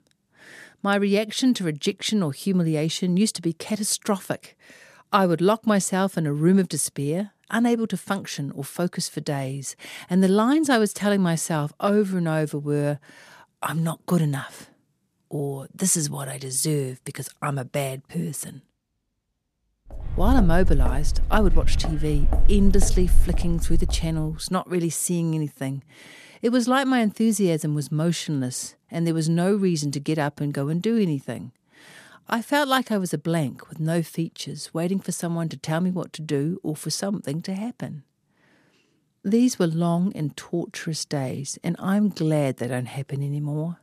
My reaction to rejection or humiliation used to be catastrophic. I would lock myself in a room of despair, unable to function or focus for days, and the lines I was telling myself over and over were, I'm not good enough, or this is what I deserve because I'm a bad person. While immobilised, I would watch TV, endlessly flicking through the channels, not really seeing anything. It was like my enthusiasm was motionless and there was no reason to get up and go and do anything. I felt like I was a blank with no features, waiting for someone to tell me what to do or for something to happen. These were long and torturous days, and I'm glad they don't happen anymore.